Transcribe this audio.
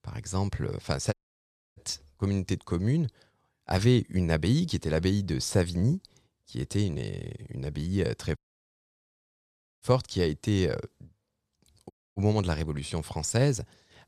par exemple, enfin, cette communauté de communes, avait une abbaye qui était l'abbaye de Savigny, qui était une, une abbaye très forte qui a été, au moment de la Révolution française,